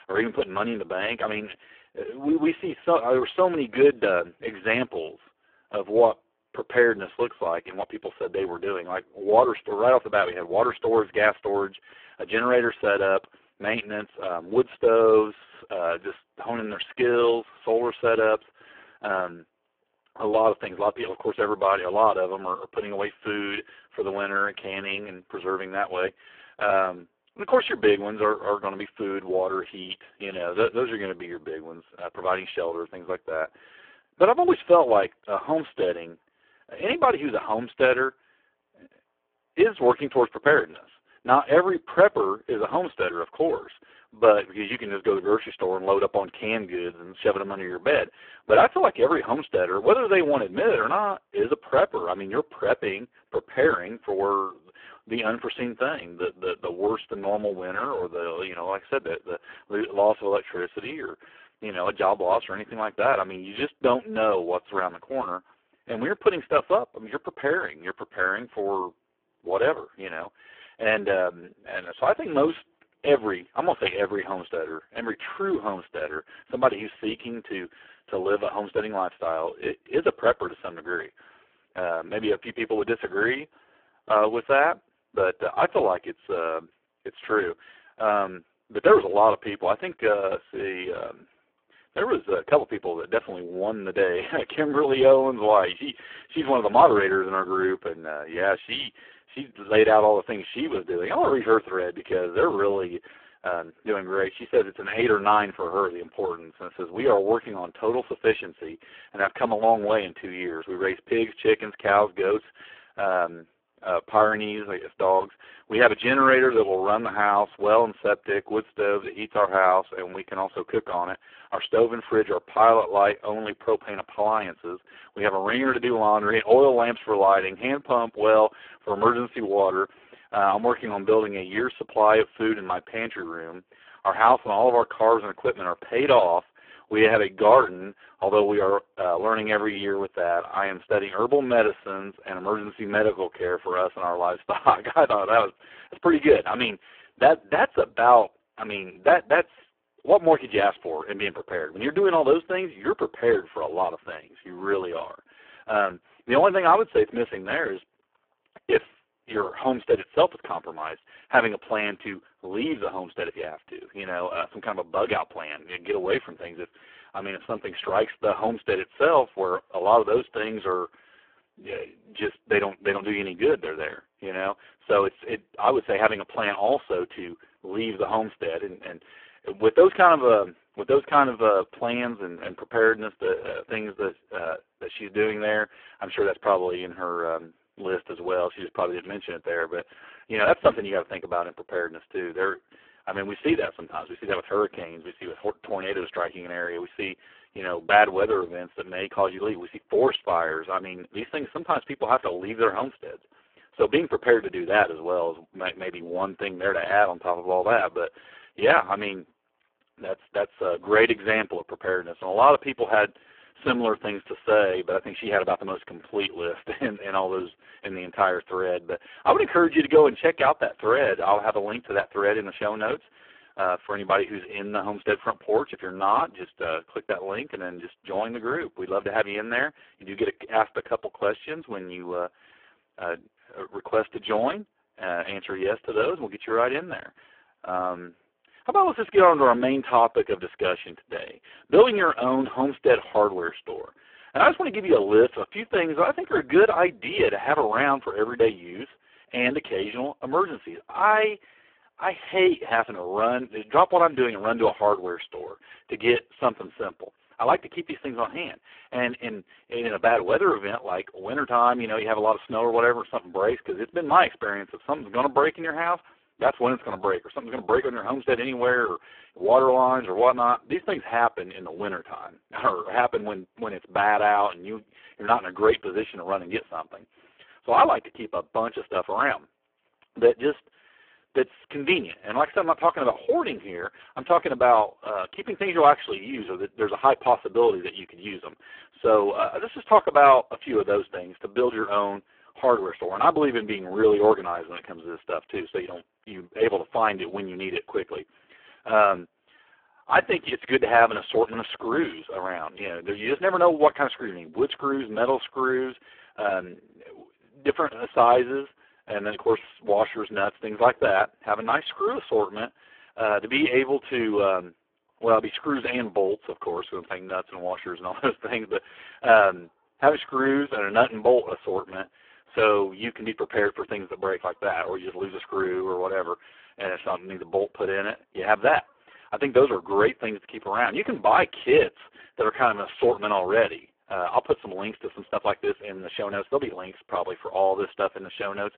or even putting money in the bank i mean we, we see so uh, there were so many good uh, examples of what preparedness looks like and what people said they were doing like water store right off the bat we had water storage gas storage a generator setup maintenance um, wood stoves uh, just honing their skills solar setups um, a lot of things, a lot of people, of course, everybody, a lot of them are, are putting away food for the winter and canning and preserving that way. Um, And of course, your big ones are, are going to be food, water, heat, you know, th- those are going to be your big ones, uh, providing shelter, things like that. But I've always felt like uh, homesteading, anybody who's a homesteader, Is working towards preparedness. Not every prepper is a homesteader, of course, but because you can just go to the grocery store and load up on canned goods and shove them under your bed. But I feel like every homesteader, whether they want to admit it or not, is a prepper. I mean, you're prepping, preparing for the unforeseen thing, the the the worse than normal winter, or the you know, like I said, the the loss of electricity, or you know, a job loss, or anything like that. I mean, you just don't know what's around the corner. And when you're putting stuff up, I mean, you're preparing. You're preparing for Whatever, you know, and, um, and so I think most every, I'm gonna say every homesteader, every true homesteader, somebody who's seeking to, to live a homesteading lifestyle it is a prepper to some degree. Uh, maybe a few people would disagree, uh, with that, but uh, I feel like it's, uh, it's true. Um, but there was a lot of people, I think, uh, see, um, there was a couple people that definitely won the day. Kimberly Owens, why she she's one of the moderators in our group, and uh, yeah, she she laid out all the things she was doing. I want to read her thread because they're really um, doing great. She says it's an eight or nine for her the importance, and it says we are working on total sufficiency, and I've come a long way in two years. We raise pigs, chickens, cows, goats. Um, uh, Pyrenees, I guess dogs. We have a generator that will run the house, well and septic, wood stove that heats our house and we can also cook on it. Our stove and fridge are pilot light only propane appliances. We have a ringer to do laundry and oil lamps for lighting, hand pump, well for emergency water. Uh, I'm working on building a year's supply of food in my pantry room. Our house and all of our cars and equipment are paid off. We have a garden, although we are uh, learning every year with that. I am studying herbal medicines and emergency medical care for us and our livestock. I thought that was that's pretty good. I mean, that that's about. I mean, that that's what more could you ask for in being prepared? When you're doing all those things, you're prepared for a lot of things. You really are. Um, the only thing I would say it's missing there is if your homestead itself is compromised having a plan to leave the homestead if you have to you know uh, some kind of a bug out plan get away from things if i mean if something strikes the homestead itself where a lot of those things are yeah, just they don't they don't do you any good they're there you know so it's it, i would say having a plan also to leave the homestead and and with those kind of uh with those kind of uh plans and and preparedness the uh, things that uh that she's doing there i'm sure that's probably in her um List as well. She just probably didn't mention it there, but you know, that's something you got to think about in preparedness too. There, I mean, we see that sometimes. We see that with hurricanes, we see with tornadoes striking an area, we see, you know, bad weather events that may cause you to leave. We see forest fires. I mean, these things sometimes people have to leave their homesteads. So being prepared to do that as well is maybe one thing there to add on top of all that. But yeah, I mean, that's that's a great example of preparedness, and a lot of people had similar things to say. But I think she had about the most complete list in, in all those in the entire thread. But I would encourage you to go and check out that thread. I'll have a link to that thread in the show notes uh, for anybody who's in the Homestead Front Porch. If you're not, just uh, click that link and then just join the group. We'd love to have you in there. You do get a, asked a couple questions when you uh, uh, request to join. uh, Answer yes to those, and we'll get you right in there. Um, how about let's just get on to our main topic of discussion today building your own homestead hardware store and i just want to give you a list of a few things that i think are a good idea to have around for everyday use and occasional emergencies i I hate having to run drop what I'm doing and run to a hardware store to get something simple. I like to keep these things on hand. And in, in a bad weather event like wintertime, you know, you have a lot of snow or whatever and something breaks, because it's been my experience, if something's gonna break in your house, that's when it's gonna break or something's gonna break on your homestead anywhere or water lines or whatnot. These things happen in the wintertime or happen when, when it's bad out and you you're not in a great position to run and get something. So I like to keep a bunch of stuff around that just that's convenient, and like I said, I'm not talking about hoarding here. I'm talking about uh, keeping things you'll actually use, or that there's a high possibility that you could use them. So uh, let's just talk about a few of those things to build your own hardware store. And I believe in being really organized when it comes to this stuff too, so you don't you able to find it when you need it quickly. Um, I think it's good to have an assortment of screws around. You know, there, you just never know what kind of screw you need: wood screws, metal screws, um, different uh, sizes and then of course washers nuts things like that have a nice screw assortment uh, to be able to um, well it'd be screws and bolts of course because i'm saying nuts and washers and all those things but um, having screws and a nut and bolt assortment so you can be prepared for things that break like that or you just lose a screw or whatever and if something needs a bolt put in it you have that i think those are great things to keep around you can buy kits that are kind of an assortment already uh, I'll put some links to some stuff like this in the show notes. There'll be links probably for all this stuff in the show notes.